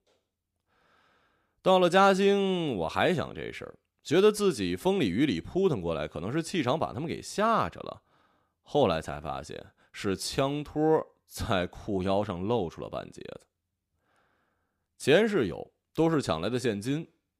。到了嘉兴，我还想这事儿。觉得自己风里雨里扑腾过来，可能是气场把他们给吓着了。后来才发现是枪托在裤腰上露出了半截子。钱是有，都是抢来的现金